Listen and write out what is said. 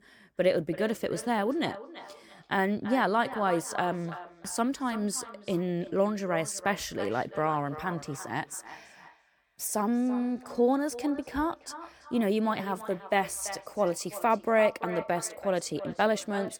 but it would be good if it was there, wouldn't it? And yeah, likewise, um sometimes in lingerie especially, like bra and panty sets, some corners can be cut. you know you might have the best quality fabric and the best quality embellishments,